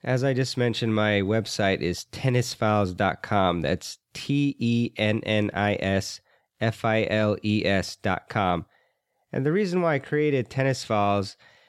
as I just mentioned, my website is tennisfiles.com. That's T E N N I S F I L E S dot com. And the reason why I created Tennis Falls